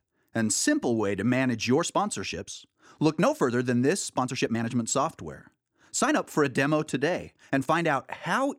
and simple way to manage your sponsorships, look no further than this sponsorship management software. Sign up for a demo today and find out how